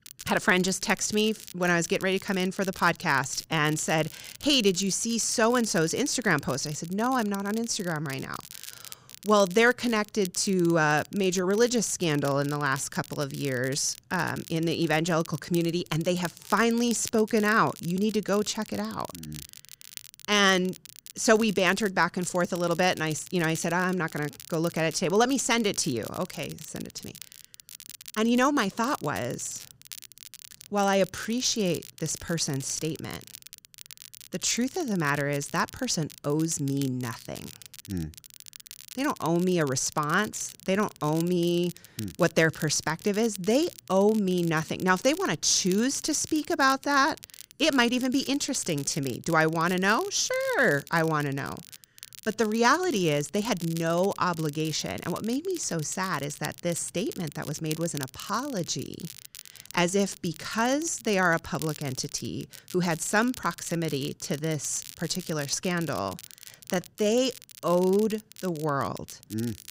had a friend just text me f- when I was getting ready to come in for the podcast and said, Hey, did you see so and so's Instagram post? I said, No, I'm not on Instagram right now. Well, they're connected to a uh, major religious scandal in the last couple of years um, in the evangelical community, and they have finally spoken out. You need to go check it out. Mm. And so we bantered back and forth a little bit. And I, you know, I said, oh, I'm not gonna go look at it today. Well, let me send it to you. Okay, send it to me. And you know, my thought was while I appreciate this person's statement, the truth of the matter is that person owes me nothing. Mm. They don't owe me a response. They don't owe me mm. what their perspective is. They owe me nothing. Now, if they want to choose to speak about that. It might even be interesting to me. Do I wanna know? Sure, I wanna know. But the reality is, they had no obligation. And what made me so sad is that this statement that was made was an apology, as if because they are a public entity who had some proximity to this particular scandal, that they owed the world mm.